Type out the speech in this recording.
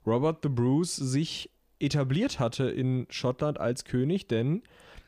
Robert the Bruce sich etabliert hatte in Schottland als König, denn